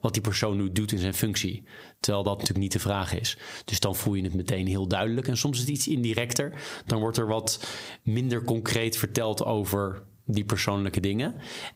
wat die persoon nu doet in zijn functie. Terwijl dat natuurlijk niet de vraag is. Dus dan voel je het meteen heel duidelijk. En soms is het iets indirecter. Dan wordt er wat minder concreet verteld over... Die persoonlijke dingen.